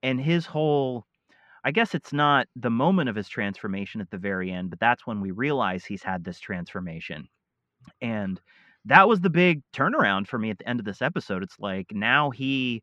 and his whole. I guess it's not the moment of his transformation at the very end, but that's when we realize he's had this transformation, and. That was the big turnaround for me at the end of this episode. It's like now he